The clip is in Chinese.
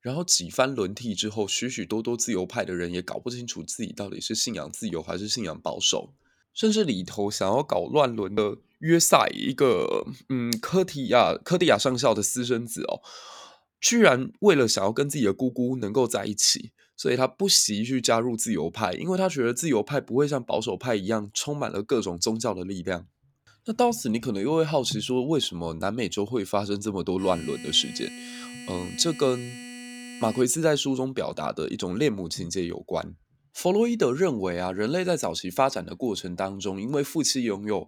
然后几番轮替之后，许许多多自由派的人也搞不清楚自己到底是信仰自由还是信仰保守，甚至里头想要搞乱伦的。约赛一个嗯，科提亚科提亚上校的私生子哦，居然为了想要跟自己的姑姑能够在一起，所以他不惜去加入自由派，因为他觉得自由派不会像保守派一样充满了各种宗教的力量。那到此你可能又会好奇说，为什么南美洲会发生这么多乱伦的事件？嗯，这跟马奎斯在书中表达的一种恋母情节有关。弗洛伊德认为啊，人类在早期发展的过程当中，因为父亲拥有